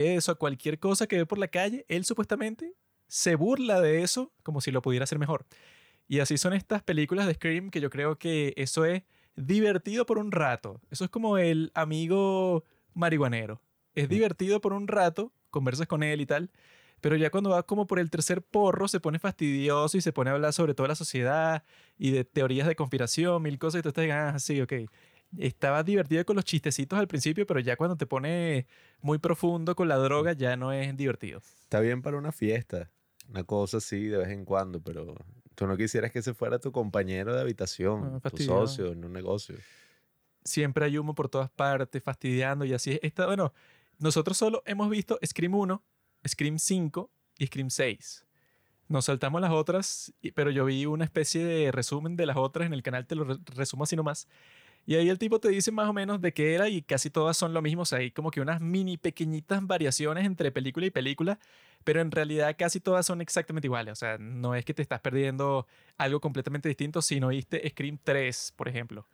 eso a cualquier cosa que ve por la calle él supuestamente se burla de eso como si lo pudiera hacer mejor y así son estas películas de Scream que yo creo que eso es divertido por un rato eso es como el amigo marihuanero es sí. divertido por un rato conversas con él y tal pero ya cuando va como por el tercer porro, se pone fastidioso y se pone a hablar sobre toda la sociedad y de teorías de conspiración, mil cosas. Y tú estás así, ah, sí, ok. Estaba divertido con los chistecitos al principio, pero ya cuando te pone muy profundo con la droga, sí. ya no es divertido. Está bien para una fiesta, una cosa así de vez en cuando, pero tú no quisieras que se fuera tu compañero de habitación, ah, tu socio en un negocio. Siempre hay humo por todas partes, fastidiando y así es. Bueno, nosotros solo hemos visto Scream 1. Scream 5 y Scream 6 Nos saltamos las otras Pero yo vi una especie de resumen de las otras En el canal te lo resumo así nomás Y ahí el tipo te dice más o menos de qué era Y casi todas son lo mismo O sea, hay como que unas mini pequeñitas variaciones Entre película y película Pero en realidad casi todas son exactamente iguales O sea, no es que te estás perdiendo algo completamente distinto Si no viste Scream 3, por ejemplo